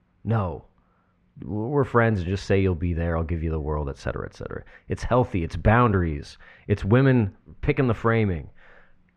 No, we're friends just say you'll be there, I'll give you the world, etc. etc. It's healthy, it's boundaries, it's women picking the framing.